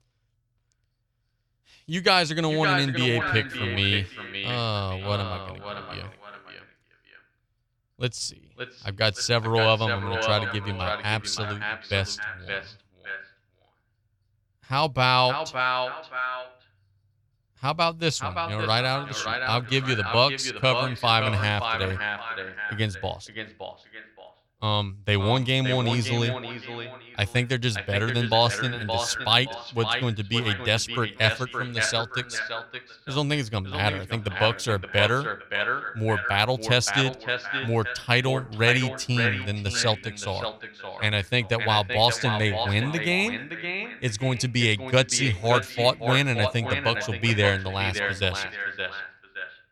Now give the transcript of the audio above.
You guys are gonna want an NBA pick from me. Uh, what am I gonna give you? Let's see. I've got several of them. I'm gonna to try to give you my absolute best one. How about how about this one? You know, right out of the shoot. I'll give you the Bucks covering five and a half today against Boston. Um, they won Game One easily. I think they're just better than Boston, and despite what's going to be a desperate effort from the Celtics, there's only no thing that's going to matter. I think the Bucs are a better, more battle-tested, more title-ready team than the Celtics are. And I think that while Boston may win the game, it's going to be a gutsy, hard-fought win, and I think the Bucs will be there in the last possession.